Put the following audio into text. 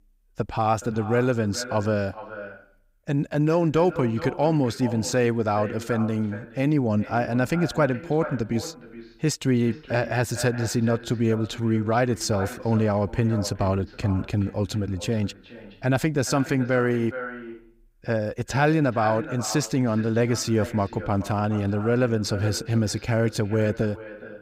the past and the relevance of a an a known doper, You could almost even say without offending anyone, I, and I think it's quite important that because history uh, has a tendency not to be able to rewrite itself. Only our opinions about it can can ultimately change. And I think there's something very uh, Italian about insisting on the legacy of Marco Pantani and the relevance of his him as a character, where the